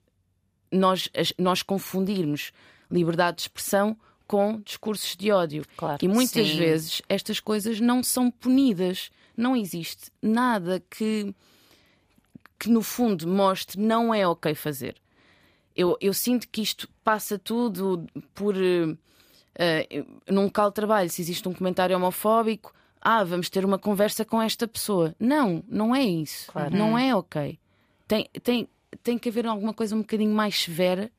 nós, nós confundirmos liberdade de expressão com discursos de ódio. Claro que e muitas sim. vezes estas coisas não são punidas, não existe nada que. Que no fundo mostre não é ok fazer. Eu, eu sinto que isto passa tudo por. Uh, uh, num calo trabalho, se existe um comentário homofóbico, ah, vamos ter uma conversa com esta pessoa. Não, não é isso. Claro, hum. Não é ok. Tem, tem tem que haver alguma coisa um bocadinho mais severa